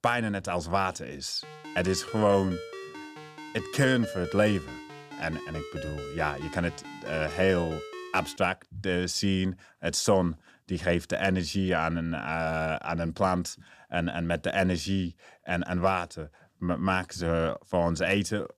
bijna net als water is: het is gewoon het kern voor het leven. En, en ik bedoel, ja, je kan het uh, heel abstract uh, zien. Het zon, die geeft de energie aan een, uh, aan een plant. En, en met de energie en, en water maken ze voor ons eten.